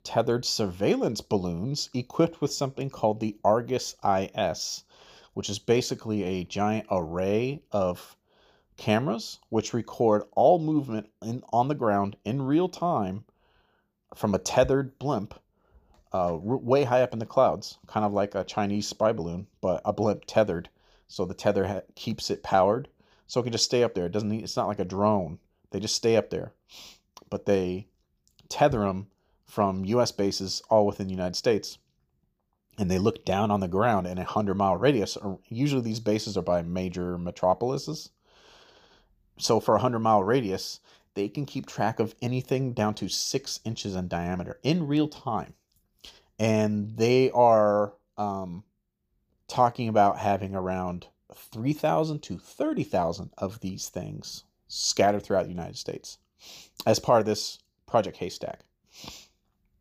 tethered surveillance balloons equipped with something called the Argus IS, which is basically a giant array of cameras which record all movement in, on the ground in real time from a tethered blimp uh, re- way high up in the clouds, kind of like a Chinese spy balloon, but a blimp tethered so the tether ha- keeps it powered. So it can just stay up there. It doesn't. Need, it's not like a drone. They just stay up there, but they tether them from U.S. bases all within the United States, and they look down on the ground in a hundred mile radius. Or usually, these bases are by major metropolises, so for a hundred mile radius, they can keep track of anything down to six inches in diameter in real time, and they are um, talking about having around. 3000 to 30000 of these things scattered throughout the united states as part of this project haystack